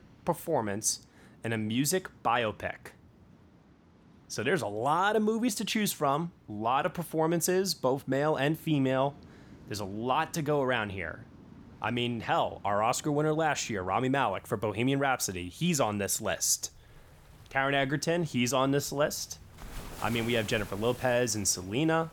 performance in a music biopic. So there's a lot of movies to choose from, a lot of performances, both male and female. There's a lot to go around here. I mean, hell, our Oscar winner last year, Rami Malik for Bohemian Rhapsody, he's on this list. Karen Egerton, he's on this list. I mean, we have Jennifer Lopez and Selena,